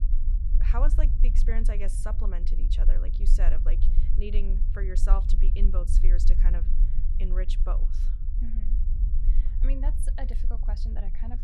how has like the experience i guess supplemented each other like you said of like needing for yourself to be in both spheres to kind of enrich both mm-hmm. i mean that's a difficult question that i kind of